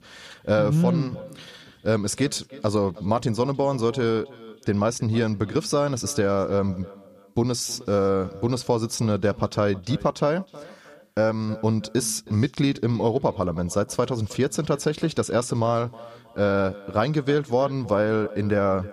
mhm. Von ähm, es geht, also Martin Sonneborn sollte den meisten hier ein Begriff sein. Es ist der ähm, Bundes, äh, Bundesvorsitzende der Partei, die Partei. Ähm, und ist Mitglied im Europaparlament. Seit 2014 tatsächlich. Das erste Mal. Reingewählt worden, weil in der, äh,